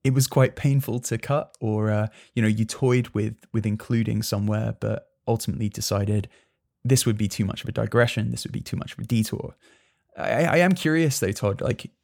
it was quite painful to cut, or uh, you know, you toyed with with including somewhere, but ultimately decided this would be too much of a digression. This would be too much of a detour. I, I am curious, though, Todd. Like,